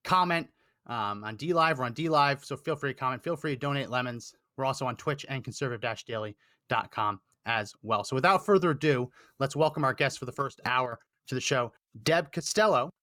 Comment um, on D Live or on D Live. So feel free to comment. Feel free to donate lemons. We're also on Twitch and conservative daily.com as well. So, without further ado, let's welcome our guest for the first hour to the show, Deb Costello.